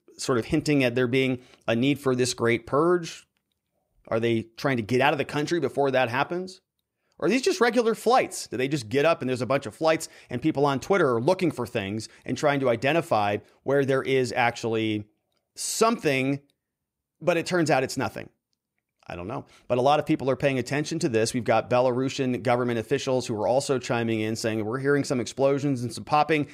sort of hinting at there being a need for this great purge? Are they trying to get out of the country before that happens? Or are these just regular flights? Do they just get up and there's a bunch of flights, and people on Twitter are looking for things and trying to identify where there is actually something, but it turns out it's nothing. I don't know. But a lot of people are paying attention to this. We've got Belarusian government officials who are also chiming in saying, We're hearing some explosions and some popping.